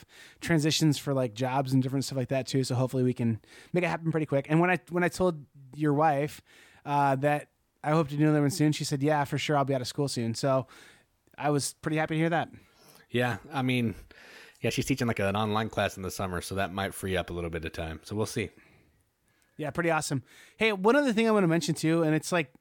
transitions for like jobs and different stuff like that too. So hopefully we can make it happen pretty quick. And when I when I told your wife uh, that I hope to do another one soon, she said, Yeah, for sure I'll be out of school soon. So I was pretty happy to hear that. Yeah. I mean, yeah, she's teaching like an online class in the summer, so that might free up a little bit of time. So we'll see. Yeah, pretty awesome. Hey, one other thing I want to mention too, and it's like